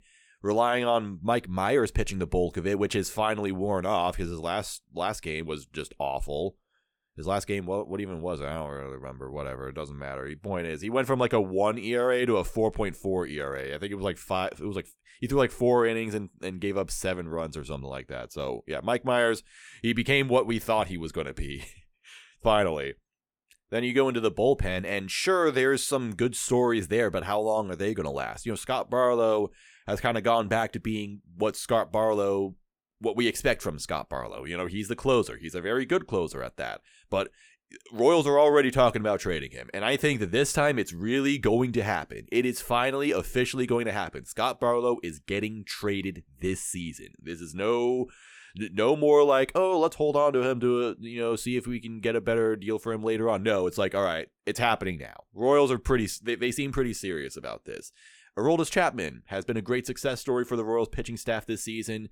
relying on mike myers pitching the bulk of it which is finally worn off because his last last game was just awful his last game what, what even was it? i don't really remember whatever it doesn't matter the point is he went from like a 1 era to a 4.4 4 era i think it was like five it was like he threw like four innings and, and gave up seven runs or something like that so yeah mike myers he became what we thought he was going to be finally then you go into the bullpen and sure there's some good stories there but how long are they going to last you know scott barlow has kind of gone back to being what scott barlow what we expect from scott barlow you know he's the closer he's a very good closer at that but royals are already talking about trading him and i think that this time it's really going to happen it is finally officially going to happen scott barlow is getting traded this season this is no no more like oh let's hold on to him to you know see if we can get a better deal for him later on no it's like all right it's happening now royals are pretty they, they seem pretty serious about this Arolda's Chapman has been a great success story for the Royals pitching staff this season.